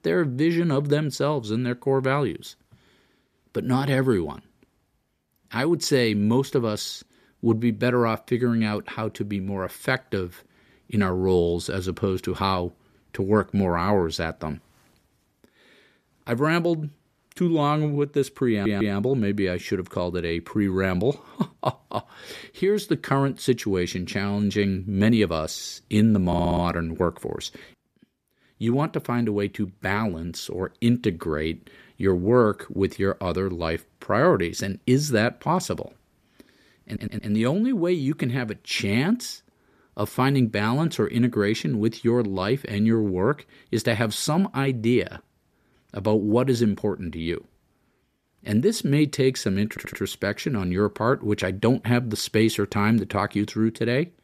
their vision of themselves and their core values. But not everyone. I would say most of us would be better off figuring out how to be more effective in our roles as opposed to how to work more hours at them. I've rambled too long with this preamble. Maybe I should have called it a pre ramble. Here's the current situation challenging many of us in the modern workforce. You want to find a way to balance or integrate your work with your other life priorities. And is that possible? And the only way you can have a chance of finding balance or integration with your life and your work is to have some idea. About what is important to you. And this may take some introspection on your part, which I don't have the space or time to talk you through today.